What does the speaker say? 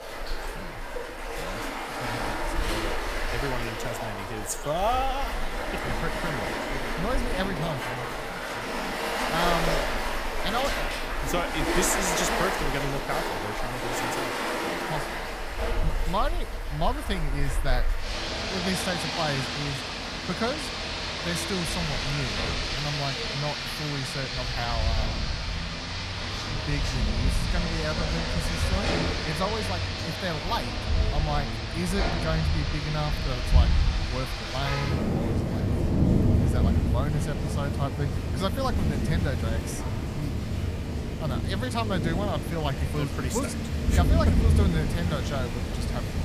yeah. So we've got a heads up to something. And then but... all, everyone in Tasmania hears, Yeah, pre- pretty much. It annoys me every time because I'm like, "For fuck's sake!" Um, and I. Th- so it, this is just proof that we're getting more powerful. They're trying to get us on side. It's possible. M- my only, my other thing is that with these states of plays is because they're still somewhat new, and I'm like not fully certain of how um big the news is going to be out of them consistently it's always like if yeah. they're late i'm like is it going to be big enough that it's like worth delaying, or is it like is that like a bonus episode type thing because i feel like with nintendo drags, you, i don't know every time they do one i'd feel like yeah, if it was pretty stacked was, yeah i feel like if it was doing the nintendo show it would just have